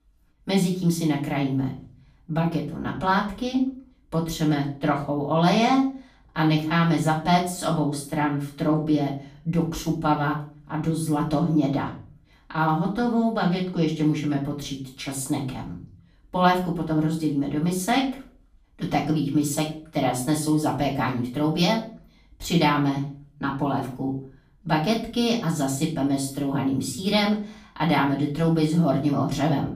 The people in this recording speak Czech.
Mezitím si nakrájíme bagetu na plátky, potřeme trochu oleje a necháme zapéct s obou stran v troubě do křupava a do zlatohněda. A hotovou bagetku ještě můžeme potřít česnekem. Polévku potom rozdělíme do misek, do takových misek, které snesou zapékání v troubě. Přidáme na polévku bagetky a zasypeme strouhaným sírem a dáme do trouby s horním ohřevem